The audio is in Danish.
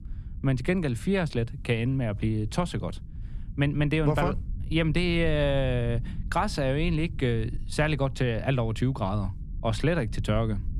Men til gengæld 4. slet kan ende med at blive tosset godt. Men, men det er jo en bal- Jamen, det er, øh, græs er jo egentlig ikke øh, særlig godt til alt over 20 grader, og slet ikke til tørke.